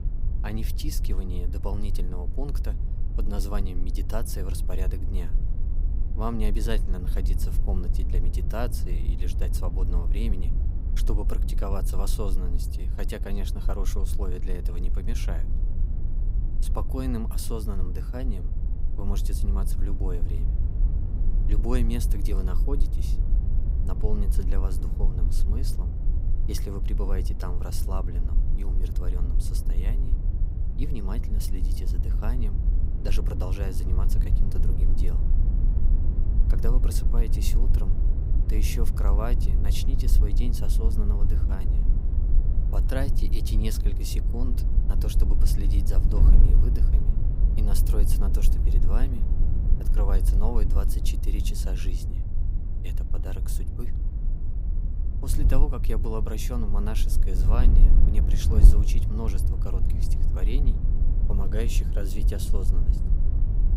а не втискивание дополнительного пункта под названием «Медитация в распорядок дня». Вам не обязательно находиться в комнате для медитации или ждать свободного времени — чтобы практиковаться в осознанности, хотя, конечно, хорошие условия для этого не помешают. Спокойным осознанным дыханием вы можете заниматься в любое время. Любое место, где вы находитесь, наполнится для вас духовным смыслом, если вы пребываете там в расслабленном и умиротворенном состоянии и внимательно следите за дыханием, даже продолжая заниматься каким-то другим делом. Когда вы просыпаетесь утром то еще в кровати начните свой день с осознанного дыхания. Потратьте эти несколько секунд на то, чтобы последить за вдохами и выдохами, и настроиться на то, что перед вами открывается новые 24 часа жизни. Это подарок судьбы. После того, как я был обращен в монашеское звание, мне пришлось заучить множество коротких стихотворений, помогающих развить осознанность.